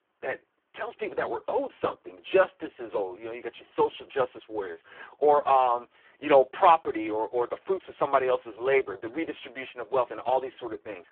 that tells people that we're owed something justice is owed you know you got your social justice warriors or um you know property or or the fruits of somebody else's labor the redistribution of wealth and all these sort of things